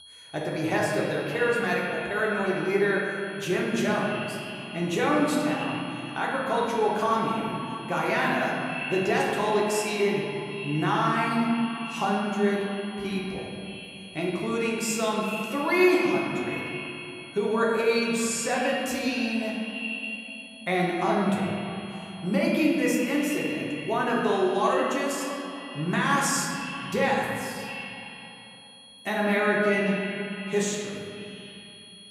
at the behest of their charismatic but paranoid leader Jim Jones. And Jonestown agricultural commune, Guyana. The death toll exceeded nine hundred people, including some three hundred. Who were age 17 and under, making this incident one of the largest mass deaths in American history.